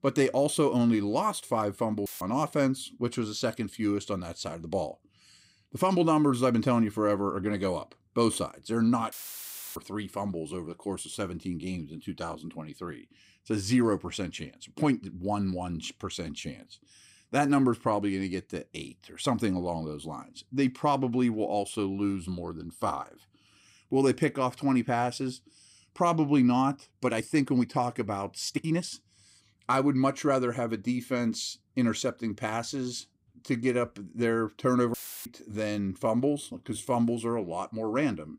but they also only lost five fumbles on offense which was the second fewest on that side of the ball the fumble numbers as I've been telling you forever are going to go up both sides they're not recover three fumbles over the course of 17 games in 2023 it's a zero percent chance 0.11 percent chance that number is probably going to get to eight or something along those lines they probably will also lose more than five. Will they pick off 20 passes? Probably not. But I think when we talk about stickiness, I would much rather have a defense intercepting passes to get up their turnover rate than fumbles because fumbles are a lot more random.